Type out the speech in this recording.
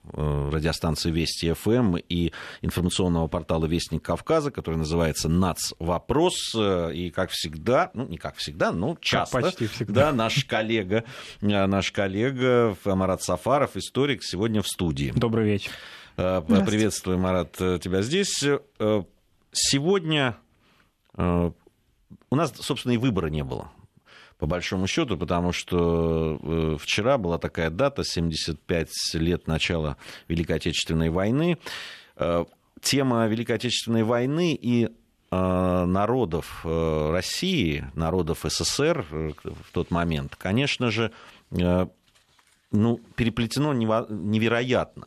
радиостанции Вести ФМ и информационного портала Вестник Кавказа, который называется Нац Вопрос. И как всегда ну, не как всегда, но часто, как Почти всегда. Да, наш коллега, наш коллега Марат Сафаров, историк, сегодня в студии. Добрый вечер. Приветствую, Марат. Тебя здесь. Сегодня. У нас, собственно, и выбора не было, по большому счету, потому что вчера была такая дата, 75 лет начала Великой Отечественной войны. Тема Великой Отечественной войны и народов России, народов СССР в тот момент, конечно же, ну, переплетено